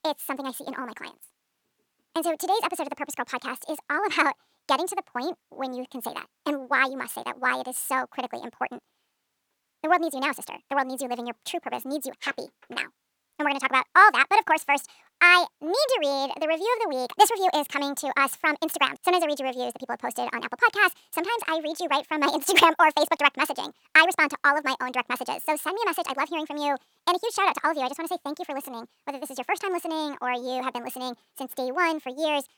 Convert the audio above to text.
it's something I see in all my clients. And so today's episode of the Purpose Girl podcast is all about getting to the point when you can say that and why you must say that, why it is so critically important. The world needs you now, sister. The world needs you living your true purpose, needs you happy now. And we're going to talk about all that, but of course first I Need to read the review of the week. This review is coming to us from Instagram. Sometimes I read you reviews that people have posted on Apple Podcasts. Sometimes I read you right from my Instagram or Facebook direct messaging. I respond to all of my own direct messages. So send me a message. I love hearing from you. And a huge shout out to all of you. I just want to say thank you for listening. Whether this is your first time listening or you have been listening since day one for years,